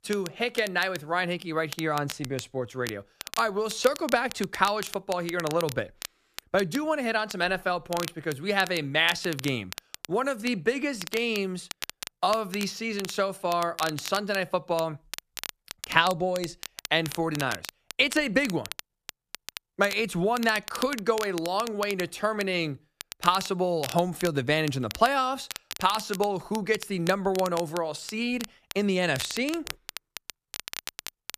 to Hick and Night with Ryan Hickey right here on CBS Sports Radio. All right, we'll circle back to college football here in a little bit. But I do want to hit on some NFL points because we have a massive game. One of the biggest games of the season so far on Sunday Night Football, Cowboys and 49ers. It's a big one. It's one that could go a long way in determining possible home field advantage in the playoffs, possible who gets the number one overall seed in the NFC. A